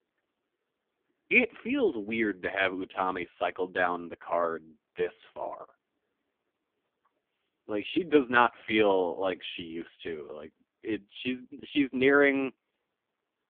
it feels weird to have Utami cycle down the card this far. Like she does not feel like she used to. Like it she's she's nearing